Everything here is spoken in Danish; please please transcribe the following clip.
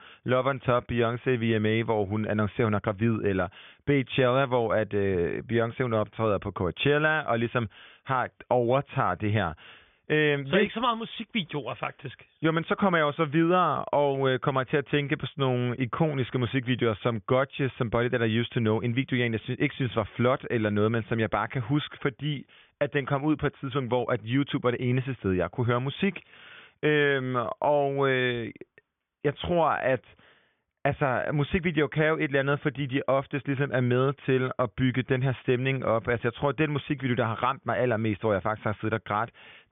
Love on Top, Beyoncé VMA, hvor hun annoncerer, at hun er gravid, eller Beychella, hvor at øh, Beyoncé, hun er optræder på Coachella, og ligesom har overtaget det her, Øhm, så det, ikke så meget musikvideoer, faktisk? Jo, men så kommer jeg jo så videre, og øh, kommer til at tænke på sådan nogle ikoniske musikvideoer, som Gotcha, som Body That I Used To know. en video, jeg synes, ikke synes var flot eller noget, men som jeg bare kan huske, fordi at den kom ud på et tidspunkt, hvor at YouTube var det eneste sted, jeg kunne høre musik. Øhm, og øh, jeg tror, at... Altså, musikvideo kan jo et eller andet, fordi de oftest ligesom er med til at bygge den her stemning op. Altså, jeg tror, at den musikvideo, der har ramt mig allermest, hvor jeg faktisk har siddet og grædt,